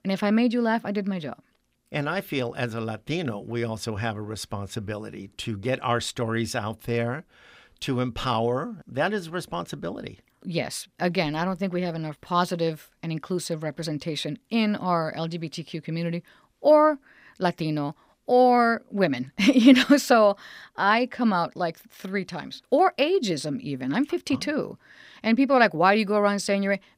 And if I made you laugh, I did my job. And I feel as a Latino, we also have a responsibility to get our stories out there, to empower. That is a responsibility. Yes. Again, I don't think we have enough positive and inclusive representation in our LGBTQ community, or Latino, or women. you know, so I come out like three times. Or ageism, even. I'm 52, uh-huh. and people are like, "Why do you go around saying you're?" A-?